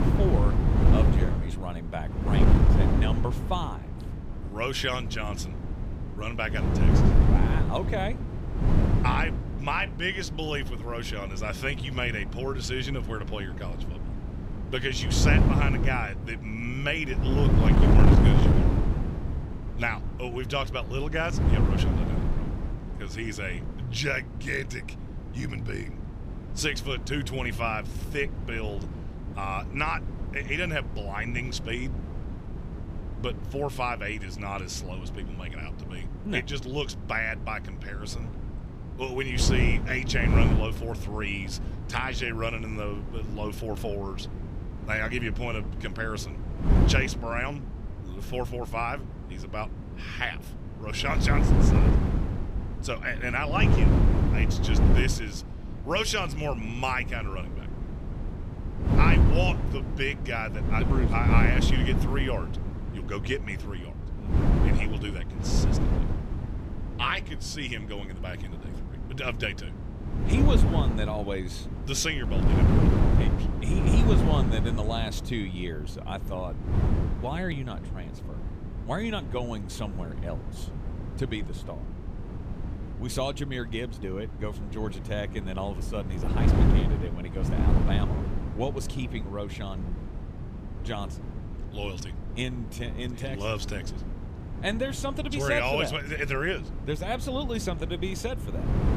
four of Jeremy's running back rankings, at number five, Roshan Johnson, running back out of Texas. Wow. Okay. I my biggest belief with Roshan is I think you made a poor decision of where to play your college football. Because you sat behind a guy that made it look like you weren't as good as you are. Mm-hmm. Now we've talked about little guys. Yeah, Roshan doesn't have that problem because he's a gigantic human being, six foot two twenty five, thick build. Uh Not he doesn't have blinding speed, but four five eight is not as slow as people make it out to be. No. It just looks bad by comparison when you see A chain running the low four threes, Tajay running in the low four fours. I'll give you a point of comparison chase brown the four four five he's about half Roshan Johnson's size so and, and I like him it's just this is Roshan's more my kind of running back I want the big guy that i i i ask you to get three yards you'll go get me three yards mm-hmm. and he will do that consistently I could see him going in the back end of day three of day two he was one that always the Senior Bowl did him a lot of favors. He he was one that in the last two years I thought, why are you not transferring? Why are you not going somewhere else to be the star? We saw Jameer Gibbs do it, go from Georgia Tech, and then all of a sudden he's a Heisman candidate when he goes to Alabama. What was keeping Roshon Johnson loyalty in, te- in he Texas? Loves Texas, and there's something to it's be said always for that. W- There is. There's absolutely something to be said for that.